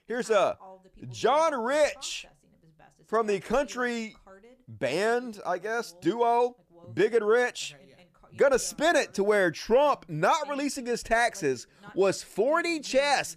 here's a John Rich from the country band, I guess, Duo Big and Rich, going to spin it to where Trump not releasing his taxes was 40 chess